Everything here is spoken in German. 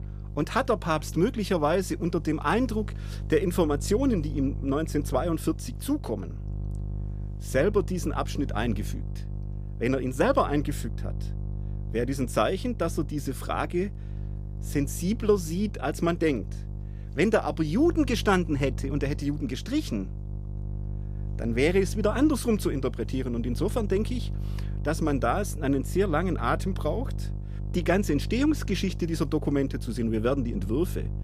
Und hat der Papst möglicherweise unter dem Eindruck der Informationen, die ihm 1942 zukommen? selber diesen Abschnitt eingefügt. Wenn er ihn selber eingefügt hat, wer diesen das Zeichen, dass er diese Frage sensibler sieht als man denkt. Wenn da aber Juden gestanden hätte und er hätte Juden gestrichen, dann wäre es wieder andersrum zu interpretieren. Und insofern denke ich, dass man da einen sehr langen Atem braucht, die ganze Entstehungsgeschichte dieser Dokumente zu sehen. Wir werden die Entwürfe.